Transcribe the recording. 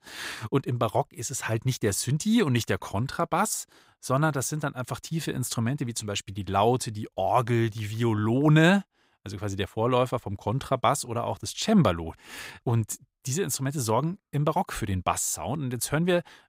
Und im Barock ist es halt nicht der Synthi und nicht der Kontrabass, sondern das sind dann einfach tiefe Instrumente, wie zum Beispiel die Laute, die Orgel, die Violone, also quasi der Vorläufer vom Kontrabass oder auch das Cembalo. Und diese Instrumente sorgen im Barock für den Bass-Sound. Und jetzt hören wir